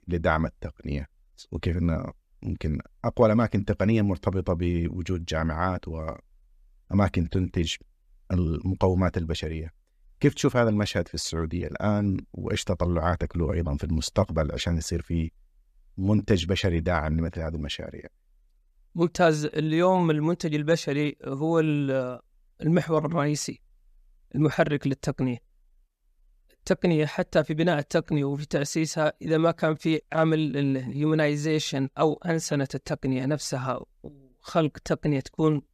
لدعم التقنيه وكيف ان ممكن اقوى الاماكن تقنيا مرتبطه بوجود جامعات واماكن تنتج المقومات البشريه. كيف تشوف هذا المشهد في السعوديه الان وايش تطلعاتك له ايضا في المستقبل عشان يصير في منتج بشري داعم لمثل هذه المشاريع. ممتاز اليوم المنتج البشري هو المحور الرئيسي المحرك للتقنيه التقنيه حتى في بناء التقنيه وفي تاسيسها اذا ما كان في عمل الهيومنايزيشن او انسنه التقنيه نفسها وخلق تقنيه تكون